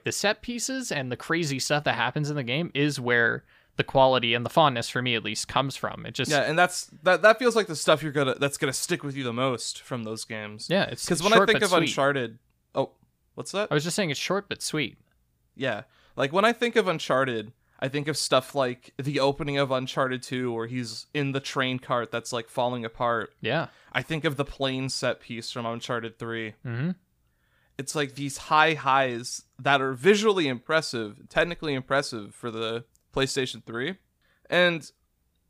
the set pieces and the crazy stuff that happens in the game is where the quality and the fondness for me, at least, comes from. It just yeah, and that's that that feels like the stuff you're gonna that's gonna stick with you the most from those games. Yeah, it's because when I think of sweet. Uncharted, oh, what's that? I was just saying it's short but sweet. Yeah, like when I think of Uncharted. I think of stuff like the opening of Uncharted 2, where he's in the train cart that's like falling apart. Yeah, I think of the plane set piece from Uncharted 3. Mm-hmm. It's like these high highs that are visually impressive, technically impressive for the PlayStation 3. And